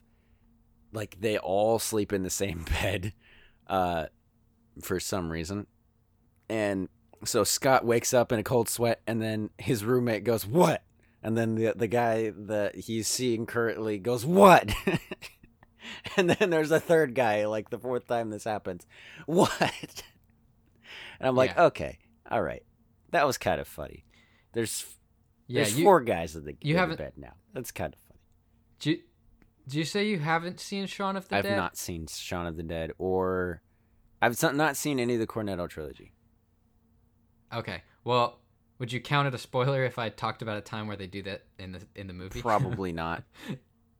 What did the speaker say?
like they all sleep in the same bed, uh, for some reason, and so Scott wakes up in a cold sweat, and then his roommate goes what, and then the the guy that he's seeing currently goes what. And then there's a third guy. Like the fourth time this happens, what? and I'm like, yeah. okay, all right, that was kind of funny. There's, yeah, there's you, four guys in, the, you in the bed now. That's kind of funny. Do, you, do you say you haven't seen Shaun of the I've Dead? I've not seen Shaun of the Dead, or I've not seen any of the Cornetto trilogy. Okay, well, would you count it a spoiler if I talked about a time where they do that in the in the movie? Probably not.